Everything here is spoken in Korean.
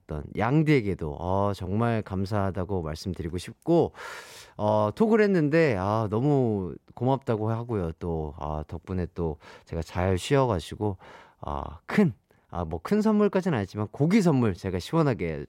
양디에게도, 어, 정말 감사하다고 말씀드리고 싶고, 어, 톡을 했는데, 아, 너무 고맙다고 하고요. 또, 아, 덕분에 또 제가 잘 쉬어가지고, 아, 큰, 아, 뭐큰 선물까지는 아니지만 고기 선물 제가 시원하게